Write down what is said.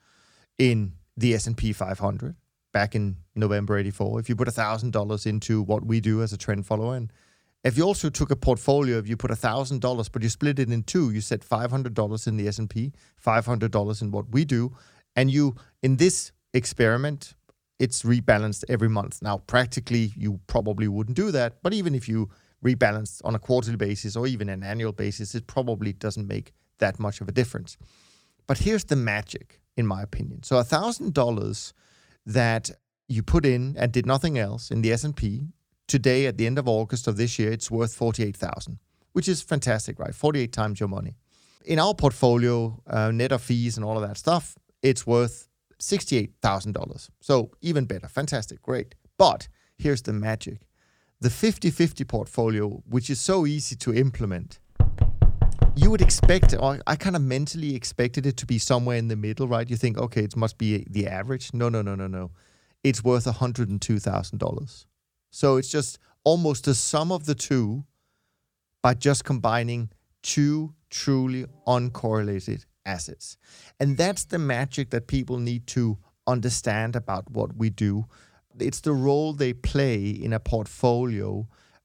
in the S and P 500 back in November 84, if you put $1,000 into what we do as a trend follower, and if you also took a portfolio, if you put $1,000, but you split it in two, you set $500 in the S&P, $500 in what we do, and you, in this experiment, it's rebalanced every month. Now, practically, you probably wouldn't do that, but even if you rebalanced on a quarterly basis or even an annual basis, it probably doesn't make that much of a difference. But here's the magic, in my opinion. So $1,000, that you put in and did nothing else in the S&P today at the end of August of this year it's worth 48,000 which is fantastic right 48 times your money in our portfolio uh, net of fees and all of that stuff it's worth $68,000 so even better fantastic great but here's the magic the 50-50 portfolio which is so easy to implement you would expect, I kind of mentally expected it to be somewhere in the middle, right? You think, okay, it must be the average. No, no, no, no, no. It's worth $102,000. So it's just almost the sum of the two by just combining two truly uncorrelated assets. And that's the magic that people need to understand about what we do. It's the role they play in a portfolio